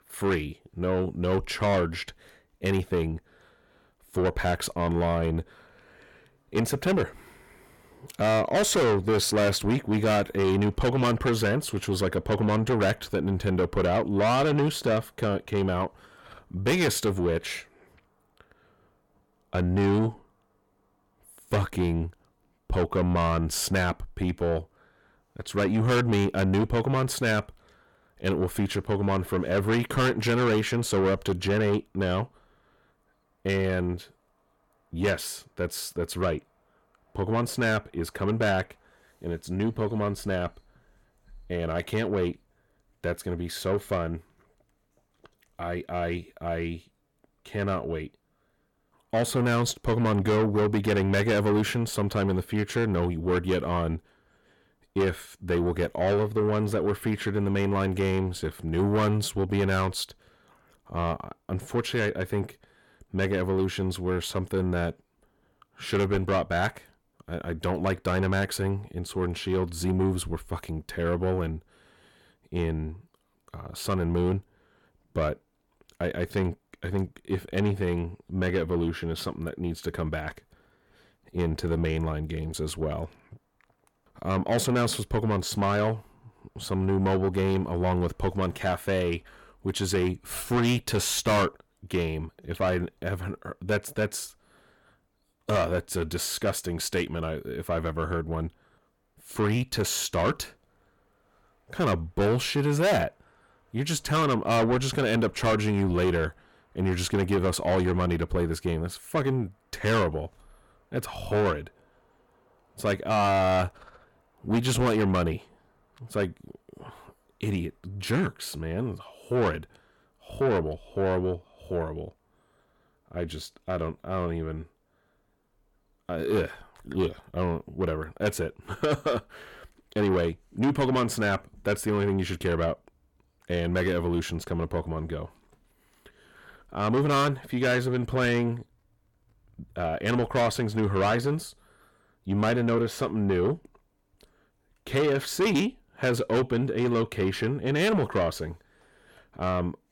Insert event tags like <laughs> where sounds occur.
free, no, no charged, anything for pax online in september. Uh, also, this last week we got a new Pokemon Presents, which was like a Pokemon Direct that Nintendo put out. Lot of new stuff ca- came out, biggest of which a new fucking Pokemon Snap, people. That's right, you heard me. A new Pokemon Snap, and it will feature Pokemon from every current generation. So we're up to Gen Eight now. And yes, that's that's right. Pokemon Snap is coming back, and it's new Pokemon Snap, and I can't wait. That's going to be so fun. I, I I cannot wait. Also announced, Pokemon Go will be getting Mega Evolutions sometime in the future. No word yet on if they will get all of the ones that were featured in the mainline games, if new ones will be announced. Uh, unfortunately, I, I think Mega Evolutions were something that should have been brought back. I don't like Dynamaxing in Sword and Shield. Z moves were fucking terrible in, in uh, Sun and Moon. But I, I think I think if anything, Mega Evolution is something that needs to come back into the mainline games as well. Um, also announced was Pokemon Smile, some new mobile game along with Pokemon Cafe, which is a free to start game. If I have that's that's. Uh, that's a disgusting statement if i've ever heard one free to start what kind of bullshit is that you're just telling them uh, we're just going to end up charging you later and you're just going to give us all your money to play this game that's fucking terrible that's horrid it's like uh, we just want your money it's like idiot jerks man it's horrid horrible horrible horrible i just i don't i don't even yeah, uh, yeah. I don't. Whatever. That's it. <laughs> anyway, new Pokemon Snap. That's the only thing you should care about. And Mega Evolutions coming to Pokemon Go. Uh, moving on. If you guys have been playing uh, Animal Crossing's New Horizons, you might have noticed something new. KFC has opened a location in Animal Crossing. Um,